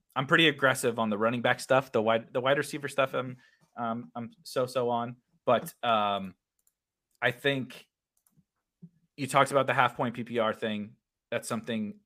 I'm pretty aggressive on the running back stuff, the wide, the wide receiver stuff. I'm, um, I'm so so on. But um, I think you talked about the half point PPR thing. That's something